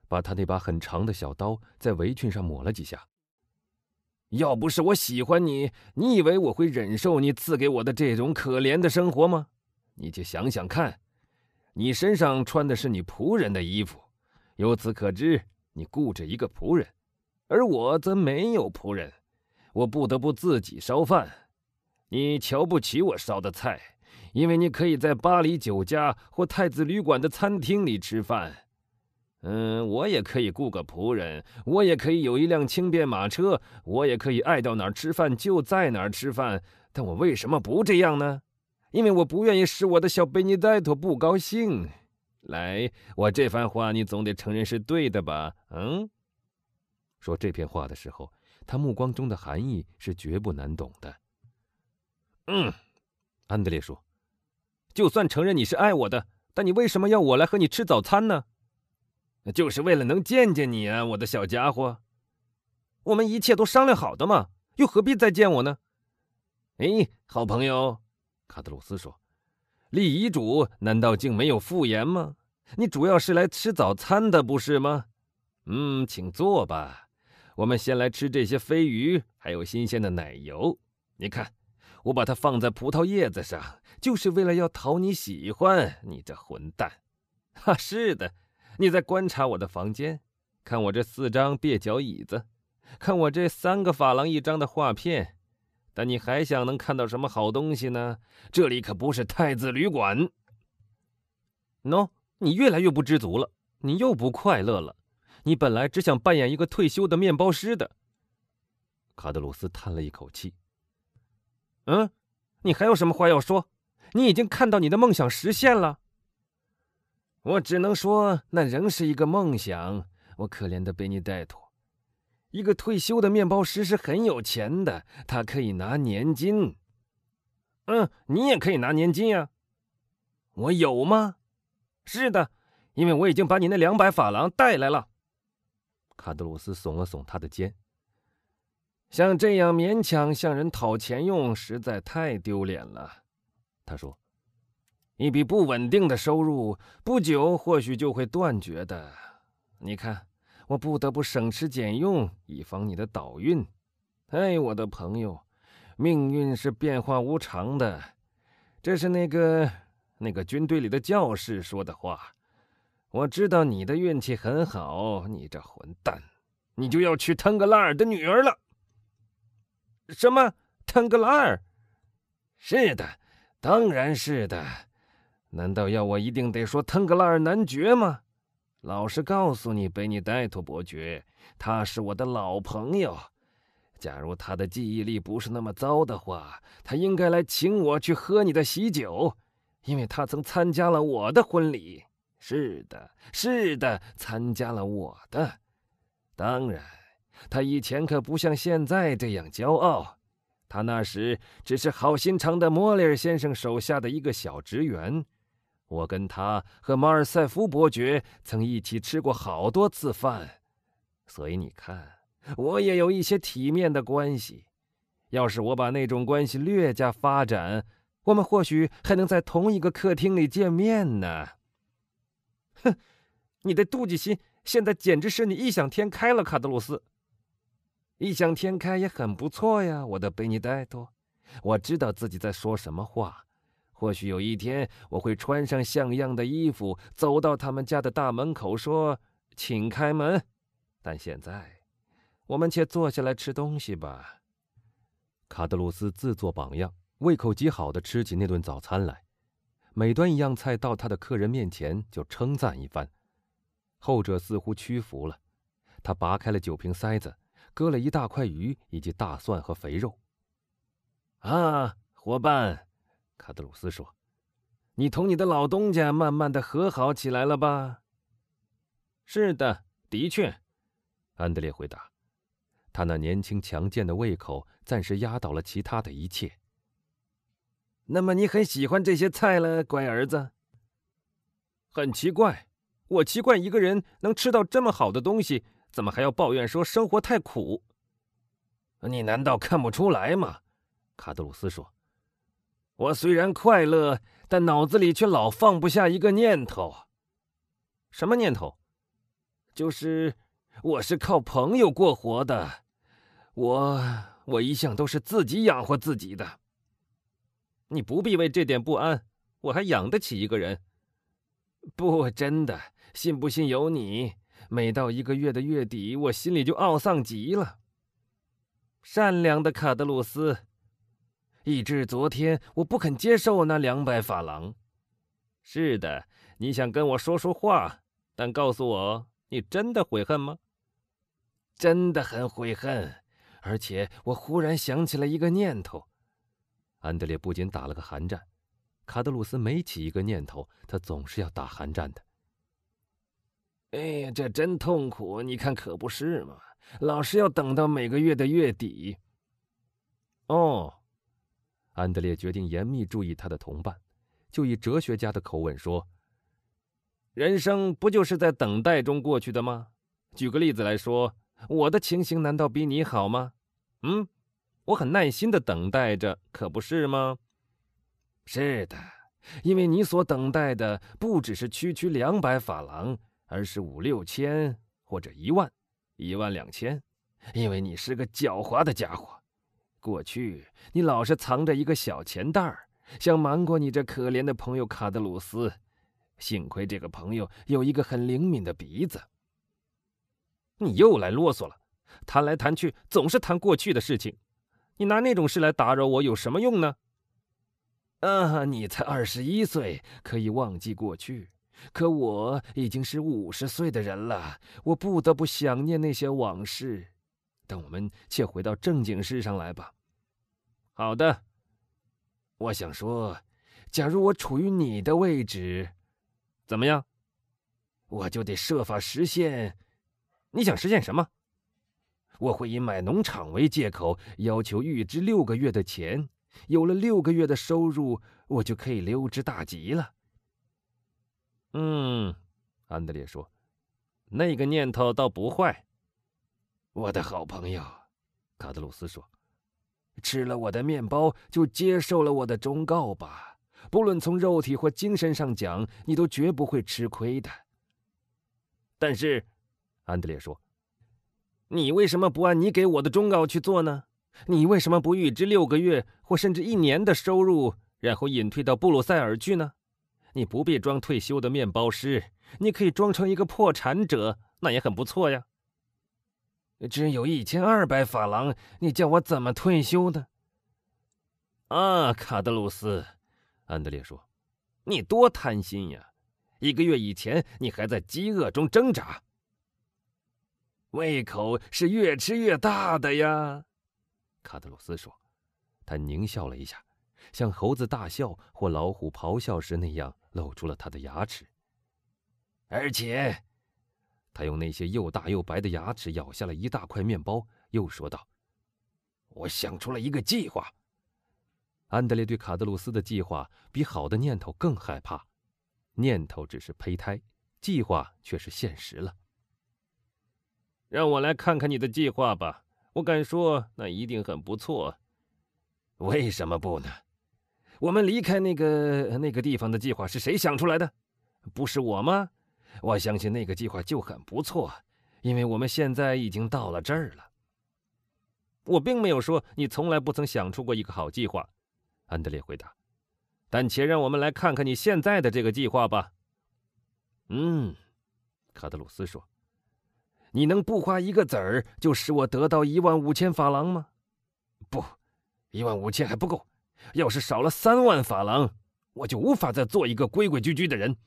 把他那把很长的小刀在围裙上抹了几下。要不是我喜欢你，你以为我会忍受你赐给我的这种可怜的生活吗？你就想想看，你身上穿的是你仆人的衣服，由此可知，你雇着一个仆人，而我则没有仆人，我不得不自己烧饭。你瞧不起我烧的菜，因为你可以在巴黎酒家或太子旅馆的餐厅里吃饭。嗯，我也可以雇个仆人，我也可以有一辆轻便马车，我也可以爱到哪儿吃饭就在哪儿吃饭。但我为什么不这样呢？因为我不愿意使我的小贝尼戴托不高兴。来，我这番话你总得承认是对的吧？嗯。说这篇话的时候，他目光中的含义是绝不难懂的。嗯，安德烈说：“就算承认你是爱我的，但你为什么要我来和你吃早餐呢？”就是为了能见见你啊，我的小家伙。我们一切都商量好的嘛，又何必再见我呢？哎，好朋友，卡德鲁斯说，立遗嘱难道竟没有复言吗？你主要是来吃早餐的不是吗？嗯，请坐吧。我们先来吃这些飞鱼，还有新鲜的奶油。你看，我把它放在葡萄叶子上，就是为了要讨你喜欢。你这混蛋！啊，是的。你在观察我的房间，看我这四张蹩脚椅子，看我这三个法郎一张的画片，但你还想能看到什么好东西呢？这里可不是太子旅馆。喏、no,，你越来越不知足了，你又不快乐了。你本来只想扮演一个退休的面包师的。卡德鲁斯叹了一口气。嗯，你还有什么话要说？你已经看到你的梦想实现了。我只能说，那仍是一个梦想。我可怜的贝尼戴托，一个退休的面包师是很有钱的，他可以拿年金。嗯，你也可以拿年金呀、啊。我有吗？是的，因为我已经把你那两百法郎带来了。卡德鲁斯耸了耸他的肩。像这样勉强向人讨钱用，实在太丢脸了，他说。一笔不稳定的收入，不久或许就会断绝的。你看，我不得不省吃俭用，以防你的倒运。哎，我的朋友，命运是变化无常的。这是那个那个军队里的教士说的话。我知道你的运气很好，你这混蛋，你就要娶腾格拉尔的女儿了。什么？腾格拉尔？是的，当然是的。难道要我一定得说滕格拉尔男爵吗？老实告诉你，贝尼戴托伯爵，他是我的老朋友。假如他的记忆力不是那么糟的话，他应该来请我去喝你的喜酒，因为他曾参加了我的婚礼。是的，是的，参加了我的。当然，他以前可不像现在这样骄傲。他那时只是好心肠的莫里尔先生手下的一个小职员。我跟他和马尔塞夫伯爵曾一起吃过好多次饭，所以你看，我也有一些体面的关系。要是我把那种关系略加发展，我们或许还能在同一个客厅里见面呢。哼，你的妒忌心现在简直是你异想天开了，卡德鲁斯。异想天开也很不错呀，我的贝尼戴多，我知道自己在说什么话。或许有一天我会穿上像样的衣服，走到他们家的大门口，说：“请开门。”但现在，我们且坐下来吃东西吧。卡德鲁斯自作榜样，胃口极好地吃起那顿早餐来。每端一样菜到他的客人面前，就称赞一番。后者似乎屈服了，他拔开了酒瓶塞子，割了一大块鱼，以及大蒜和肥肉。啊，伙伴！卡德鲁斯说：“你同你的老东家慢慢的和好起来了吧？”“是的，的确。”安德烈回答。他那年轻强健的胃口暂时压倒了其他的一切。“那么你很喜欢这些菜了，乖儿子？”“很奇怪，我奇怪一个人能吃到这么好的东西，怎么还要抱怨说生活太苦？”“你难道看不出来吗？”卡德鲁斯说。我虽然快乐，但脑子里却老放不下一个念头。什么念头？就是我是靠朋友过活的，我我一向都是自己养活自己的。你不必为这点不安，我还养得起一个人。不，真的，信不信由你。每到一个月的月底，我心里就懊丧极了。善良的卡德鲁斯。以致昨天我不肯接受那两百法郎。是的，你想跟我说说话，但告诉我，你真的悔恨吗？真的很悔恨，而且我忽然想起了一个念头。安德烈不仅打了个寒战。卡德鲁斯每起一个念头，他总是要打寒战的。哎呀，这真痛苦！你看，可不是嘛，老是要等到每个月的月底。哦。安德烈决定严密注意他的同伴，就以哲学家的口吻说：“人生不就是在等待中过去的吗？举个例子来说，我的情形难道比你好吗？嗯，我很耐心的等待着，可不是吗？是的，因为你所等待的不只是区区两百法郎，而是五六千或者一万、一万两千，因为你是个狡猾的家伙。”过去，你老是藏着一个小钱袋儿，想瞒过你这可怜的朋友卡德鲁斯。幸亏这个朋友有一个很灵敏的鼻子。你又来啰嗦了，谈来谈去总是谈过去的事情。你拿那种事来打扰我有什么用呢？啊，你才二十一岁，可以忘记过去，可我已经是五十岁的人了，我不得不想念那些往事。但我们且回到正经事上来吧。好的，我想说，假如我处于你的位置，怎么样？我就得设法实现。你想实现什么？我会以买农场为借口，要求预支六个月的钱。有了六个月的收入，我就可以溜之大吉了。嗯，安德烈说：“那个念头倒不坏。”我的好朋友卡德鲁斯说。吃了我的面包，就接受了我的忠告吧。不论从肉体或精神上讲，你都绝不会吃亏的。但是，安德烈说：“你为什么不按你给我的忠告去做呢？你为什么不预支六个月或甚至一年的收入，然后隐退到布鲁塞尔去呢？你不必装退休的面包师，你可以装成一个破产者，那也很不错呀。”只有一千二百法郎，你叫我怎么退休呢？啊，卡德鲁斯，安德烈说：“你多贪心呀！一个月以前，你还在饥饿中挣扎。胃口是越吃越大的呀。”卡德鲁斯说，他狞笑了一下，像猴子大笑或老虎咆哮时那样，露出了他的牙齿。而且。他用那些又大又白的牙齿咬下了一大块面包，又说道：“我想出了一个计划。”安德烈对卡德鲁斯的计划比好的念头更害怕，念头只是胚胎，计划却是现实了。让我来看看你的计划吧，我敢说那一定很不错。为什么不呢？我们离开那个那个地方的计划是谁想出来的？不是我吗？我相信那个计划就很不错，因为我们现在已经到了这儿了。我并没有说你从来不曾想出过一个好计划，安德烈回答。但且让我们来看看你现在的这个计划吧。嗯，卡特鲁斯说：“你能不花一个子儿就使我得到一万五千法郎吗？”不，一万五千还不够。要是少了三万法郎，我就无法再做一个规规矩矩的人